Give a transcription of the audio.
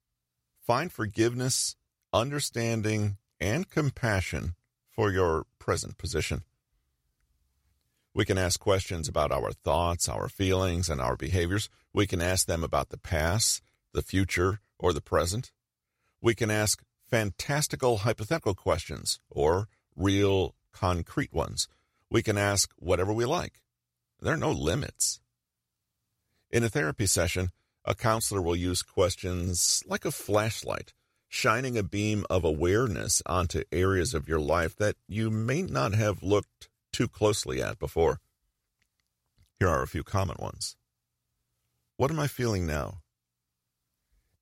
find forgiveness, understanding, and compassion for your present position. We can ask questions about our thoughts, our feelings, and our behaviors. We can ask them about the past, the future, or the present. We can ask fantastical hypothetical questions or real concrete ones. We can ask whatever we like. There are no limits. In a therapy session, a counselor will use questions like a flashlight, shining a beam of awareness onto areas of your life that you may not have looked too closely at before here are a few common ones what am i feeling now